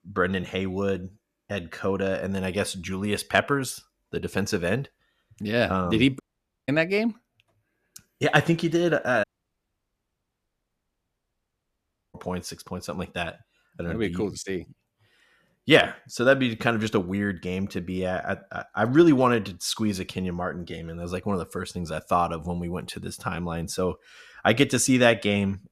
Brendan Haywood, Ed Cota, and then I guess Julius Peppers, the defensive end. Yeah, um, did in that game? Yeah, I think he did. Uh, four points, six points, something like that. I don't that'd know, be cool be. to see. Yeah, so that'd be kind of just a weird game to be at. I, I, I really wanted to squeeze a Kenya Martin game, and that was like one of the first things I thought of when we went to this timeline. So I get to see that game.